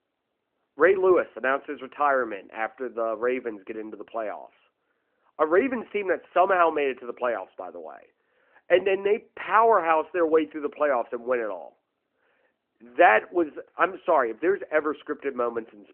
Ray Lewis announced his retirement after the Ravens get into the playoffs. A Ravens team that somehow made it to the playoffs, by the way. And then they powerhouse their way through the playoffs and win it all. That was I'm sorry, if there's ever scripted moments in